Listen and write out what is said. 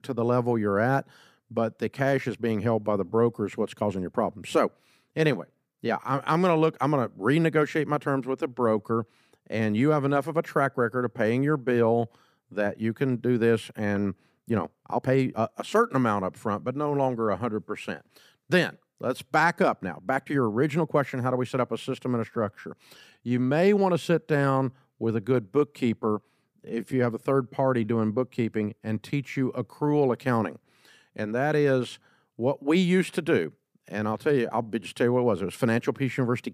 to the level you're at but the cash is being held by the broker is what's causing your problem. So anyway, yeah, I'm going to look. I'm going to renegotiate my terms with a broker, and you have enough of a track record of paying your bill that you can do this, and, you know, I'll pay a, a certain amount up front but no longer 100%. Then let's back up now, back to your original question, how do we set up a system and a structure? You may want to sit down with a good bookkeeper if you have a third party doing bookkeeping and teach you accrual accounting. And that is what we used to do. And I'll tell you, I'll just tell you what it was. It was Financial Peace University